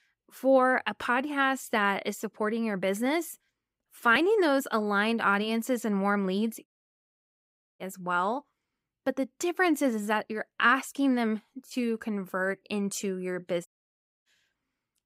for a podcast that is supporting your business, Finding those aligned audiences and warm leads, as well. But the difference is, is that you're asking them to convert into your business.